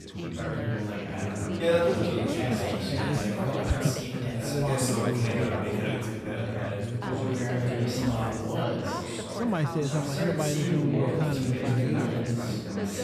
to deal with the consequences of those what actions. Spo- hey, listen, uh, I listened to the brilliant idiots earlier today or yesterday, and um uh, somebody said something like Ain't nobody in this room wore a condom in five years or some shit. And